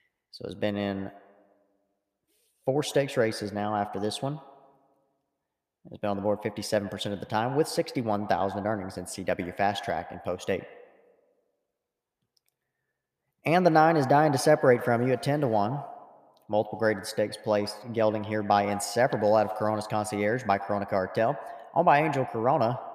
so has been in four stakes races now after this one has been on the board 57% of the time with 61000 in earnings in cw fast track and post 8 and the 9 is dying to separate from you at 10 to 1 multiple graded stakes placed gelding here by inseparable out of corona's concierge by corona cartel on by angel corona